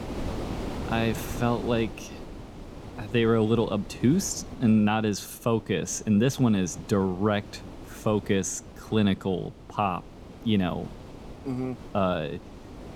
I felt like they were a little obtuse and not as focused. And this one is direct focus, clinical pop, you know, mm-hmm. Uh